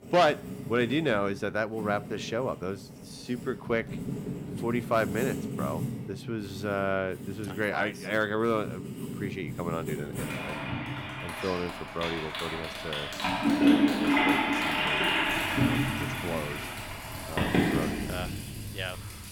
but what i do know is that that will wrap this show up those super quick 45 minutes bro this was uh this was great nice. I, eric i really appreciate you coming on dude and and and, and filling in for brody well brody has to uh work late this evening um which blows uh for brody uh, yeah